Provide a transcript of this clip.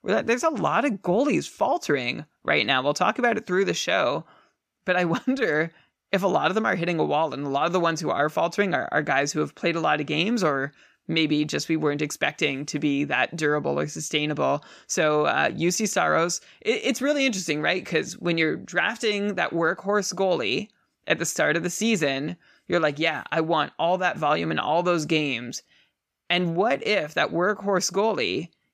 There's a lot of goalies faltering right now. We'll talk about it through the show, but I wonder if a lot of them are hitting a wall and a lot of the ones who are faltering are, are guys who have played a lot of games or maybe just we weren't expecting to be that durable or sustainable. So uh, UC Saros, it, it's really interesting, right? Because when you're drafting that workhorse goalie at the start of the season, you're like, yeah, I want all that volume and all those games. And what if that workhorse goalie